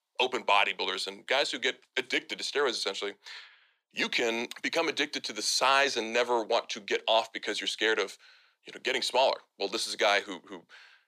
open bodybuilders and guys who get addicted to steroids essentially you can become addicted to the size and never want to get off because you're scared of you know getting smaller well this is a guy who who